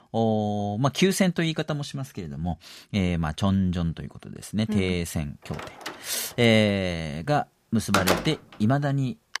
はい、おまあ、休戦とい言い方もしますけれども、えー、まあ、チョンジョンということですね、停、う、戦、ん、協定、えー、が結ばれて、いまだに